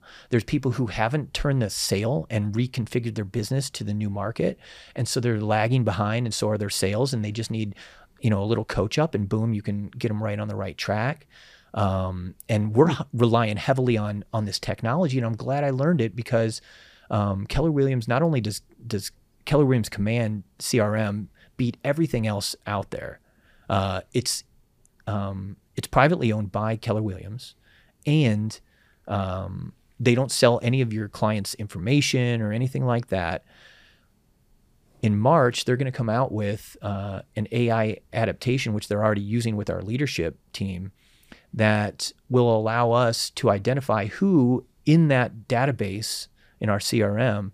there's people who haven't turned the sale and reconfigured their business to the new market and so they're lagging behind and so are their sales and they just need you know a little coach up and boom you can get them right on the right track um, and we're relying heavily on on this technology and i'm glad i learned it because um, Keller Williams, not only does, does Keller Williams Command CRM beat everything else out there, uh, it's, um, it's privately owned by Keller Williams and um, they don't sell any of your clients' information or anything like that. In March, they're going to come out with uh, an AI adaptation, which they're already using with our leadership team, that will allow us to identify who in that database in our crm